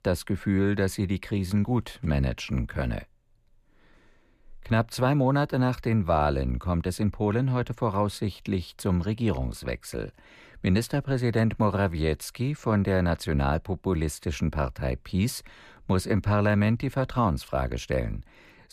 das Gefühl, dass sie die Krisen gut managen könne. Knapp zwei Monate nach den Wahlen kommt es in Polen heute voraussichtlich zum Regierungswechsel. Ministerpräsident Morawiecki von der nationalpopulistischen Partei PiS muss im Parlament die Vertrauensfrage stellen.